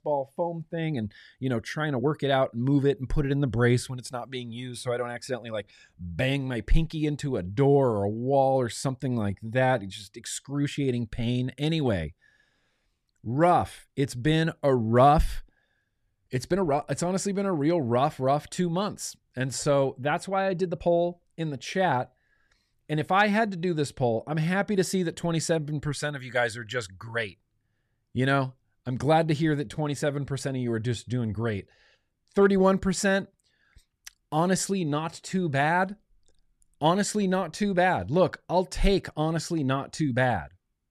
ball foam thing and you know, trying to work it out and move it and put it in the brace when it's not being used so I don't accidentally like bang my pinky into a door or a wall or something like that. It's just excruciating pain anyway. Rough. It's been a rough. It's been a rough, it's honestly been a real rough rough 2 months. And so that's why I did the poll in the chat. And if I had to do this poll, I'm happy to see that 27% of you guys are just great. You know? I'm glad to hear that 27% of you are just doing great. 31% honestly not too bad. Honestly not too bad. Look, I'll take honestly not too bad.